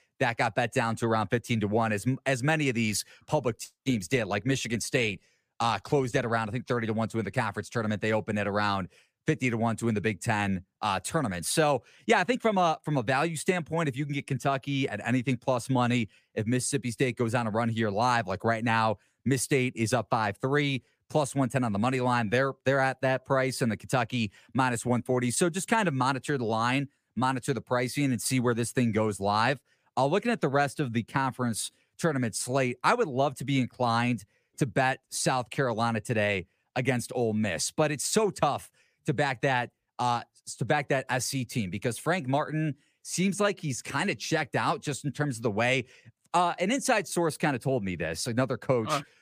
that got that down to around fifteen to one as as many of these public teams did like Michigan State uh, closed at around I think thirty to one to win the conference tournament they opened it around fifty to one to win the Big Ten uh, tournament so yeah I think from a from a value standpoint if you can get Kentucky at anything plus money if Mississippi State goes on a run here live like right now Miss State is up five three plus one ten on the money line they're they're at that price and the Kentucky minus one forty so just kind of monitor the line. Monitor the pricing and see where this thing goes live. Uh, looking at the rest of the conference tournament slate, I would love to be inclined to bet South Carolina today against Ole Miss, but it's so tough to back that uh, to back that SC team because Frank Martin seems like he's kind of checked out just in terms of the way uh, an inside source kind of told me this. Another coach uh,